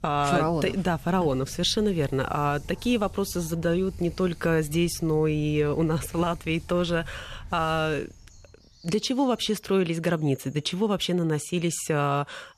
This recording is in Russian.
Фараонов. А, да, фараонов, совершенно верно. А, такие вопросы задают не только здесь, но и у нас в Латвии тоже. А, для чего вообще строились гробницы, для чего вообще наносились а,